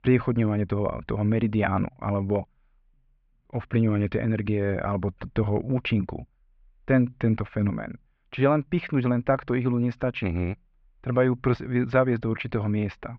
toho, toho meridiánu, alebo ovplyvňovanie tej energie alebo t- toho účinku, Ten, tento fenomén. Čiže len pichnúť len takto ihlu nestačí, mm-hmm. treba ju prs- vy- zaviesť do určitého miesta.